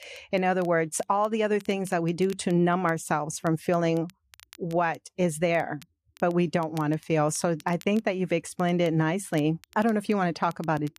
In other words, all the other things that we do to numb ourselves from feeling what is there, but we don't want to feel. So I think that you've explained it nicely. I don't know if you want to talk about